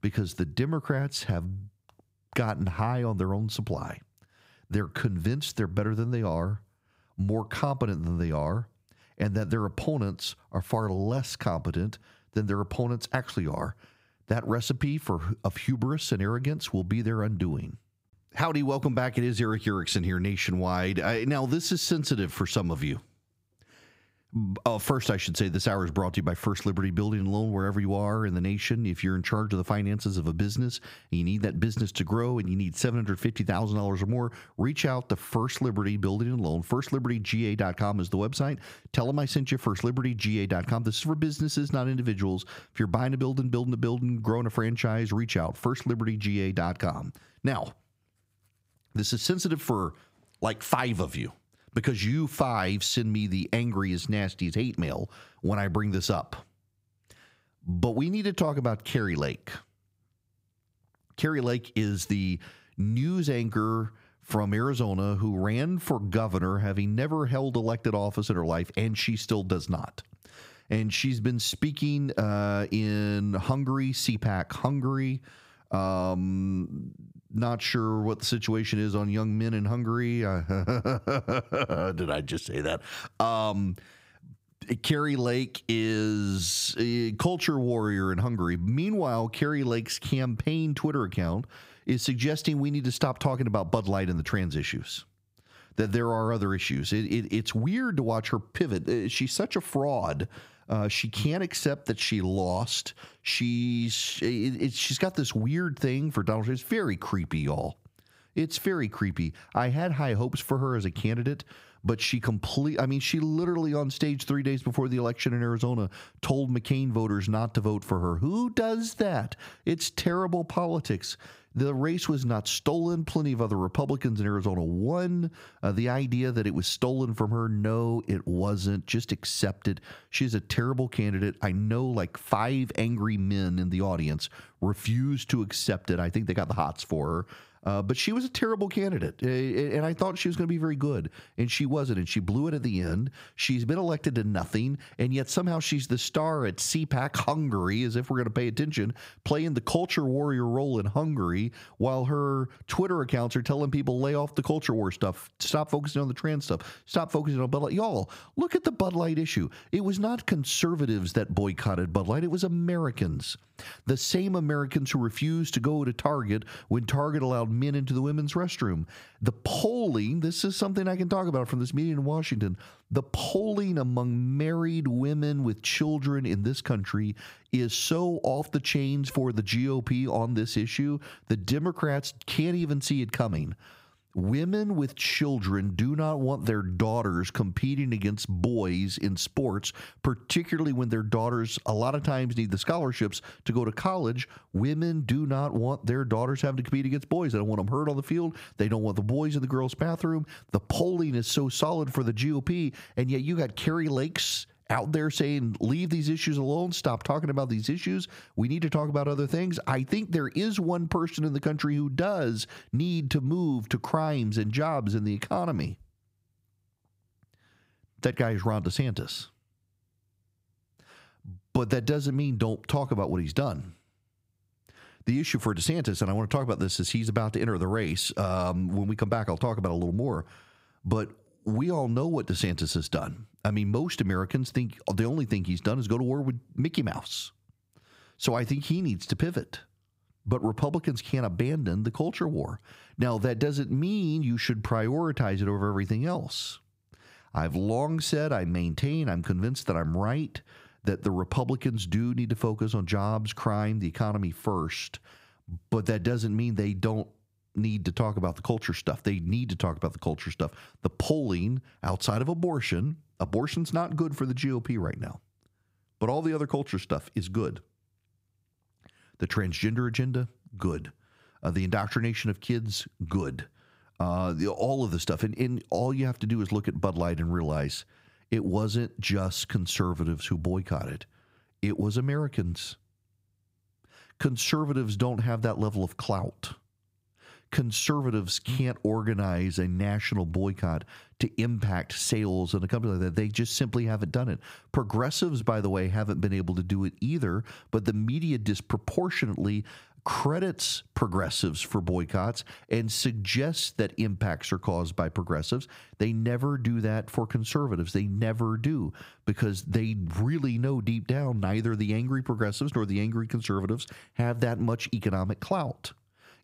Because the Democrats have gotten high on their own supply. They're convinced they're better than they are, more competent than they are, and that their opponents are far less competent than their opponents actually are. That recipe for, of hubris and arrogance will be their undoing. Howdy, welcome back. It is Eric Erickson here nationwide. I, now, this is sensitive for some of you. Uh, first, I should say this hour is brought to you by First Liberty Building and Loan, wherever you are in the nation. If you're in charge of the finances of a business, and you need that business to grow and you need $750,000 or more, reach out to First Liberty Building and Loan. Firstlibertyga.com is the website. Tell them I sent you First firstlibertyga.com. This is for businesses, not individuals. If you're buying a building, building a building, growing a franchise, reach out firstlibertyga.com. Now, this is sensitive for like five of you. Because you five send me the angriest, nastiest hate mail when I bring this up, but we need to talk about Carrie Lake. Carrie Lake is the news anchor from Arizona who ran for governor, having never held elected office in her life, and she still does not. And she's been speaking uh, in Hungary, CPAC, Hungary. Um, not sure what the situation is on young men in Hungary. Did I just say that? Um, Carrie Lake is a culture warrior in Hungary. Meanwhile, Carrie Lake's campaign Twitter account is suggesting we need to stop talking about Bud Light and the trans issues, that there are other issues. It, it, it's weird to watch her pivot. She's such a fraud. Uh, she can't accept that she lost she's it's, she's got this weird thing for donald trump it's very creepy y'all it's very creepy i had high hopes for her as a candidate but she complete. i mean she literally on stage three days before the election in arizona told mccain voters not to vote for her who does that it's terrible politics the race was not stolen plenty of other republicans in arizona won uh, the idea that it was stolen from her no it wasn't just accepted she is a terrible candidate i know like five angry men in the audience refused to accept it i think they got the hots for her uh, but she was a terrible candidate. And I thought she was going to be very good. And she wasn't. And she blew it at the end. She's been elected to nothing. And yet somehow she's the star at CPAC Hungary, as if we're going to pay attention, playing the culture warrior role in Hungary. While her Twitter accounts are telling people, lay off the culture war stuff, stop focusing on the trans stuff, stop focusing on Bud Light. Y'all, look at the Bud Light issue. It was not conservatives that boycotted Bud Light, it was Americans. The same Americans who refused to go to Target when Target allowed men into the women's restroom. The polling, this is something I can talk about from this meeting in Washington. The polling among married women with children in this country is so off the chains for the GOP on this issue, the Democrats can't even see it coming. Women with children do not want their daughters competing against boys in sports, particularly when their daughters a lot of times need the scholarships to go to college. Women do not want their daughters having to compete against boys. They don't want them hurt on the field. They don't want the boys in the girls' bathroom. The polling is so solid for the GOP, and yet you got Carrie Lakes out there saying leave these issues alone stop talking about these issues we need to talk about other things i think there is one person in the country who does need to move to crimes and jobs in the economy that guy is ron desantis but that doesn't mean don't talk about what he's done the issue for desantis and i want to talk about this is he's about to enter the race um, when we come back i'll talk about it a little more but we all know what desantis has done I mean, most Americans think the only thing he's done is go to war with Mickey Mouse. So I think he needs to pivot. But Republicans can't abandon the culture war. Now, that doesn't mean you should prioritize it over everything else. I've long said, I maintain, I'm convinced that I'm right, that the Republicans do need to focus on jobs, crime, the economy first. But that doesn't mean they don't need to talk about the culture stuff. They need to talk about the culture stuff. The polling outside of abortion. Abortion's not good for the GOP right now. But all the other culture stuff is good. The transgender agenda, good. Uh, the indoctrination of kids, good. Uh, the, all of this stuff. And, and all you have to do is look at Bud Light and realize it wasn't just conservatives who boycotted, it was Americans. Conservatives don't have that level of clout. Conservatives can't organize a national boycott to impact sales in a company like that they just simply haven't done it progressives by the way haven't been able to do it either but the media disproportionately credits progressives for boycotts and suggests that impacts are caused by progressives they never do that for conservatives they never do because they really know deep down neither the angry progressives nor the angry conservatives have that much economic clout